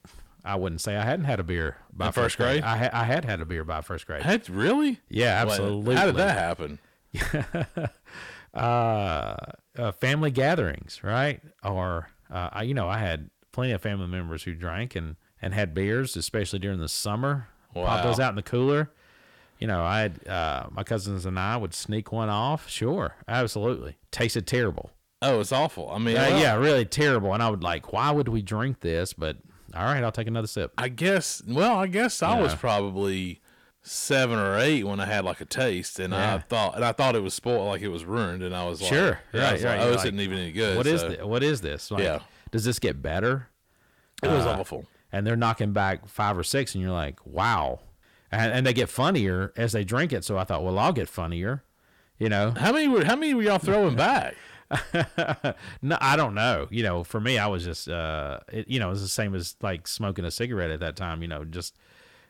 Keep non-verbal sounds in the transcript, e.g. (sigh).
I wouldn't say I hadn't had a beer by in first grade. grade? I, ha- I had had a beer by first grade. Had, really? Yeah, absolutely. What? How did that happen? (laughs) uh, uh, family gatherings, right? Or, uh, I, you know, I had plenty of family members who drank and, and had beers, especially during the summer. Wow. Pop those out in the cooler. You know, I had uh, my cousins and I would sneak one off. Sure, absolutely. Tasted terrible. Oh, it's awful. I mean, yeah, well, yeah, really terrible. And I would like, why would we drink this? But all right, I'll take another sip. I guess. Well, I guess I know. was probably seven or eight when I had like a taste, and yeah. I thought, and I thought it was spoiled, like it was ruined, and I was sure. like, sure, yeah, right, I was right, like, oh, it wasn't like, even any good. What is so. What is this? Like, yeah, does this get better? It was uh, awful. And they're knocking back five or six, and you are like, wow. And and they get funnier as they drink it. So I thought, well, I'll get funnier. You know, how many were how many were y'all throwing (laughs) yeah. back? (laughs) no, I don't know. You know, for me, I was just uh, it, you know, it's the same as like smoking a cigarette at that time. You know, just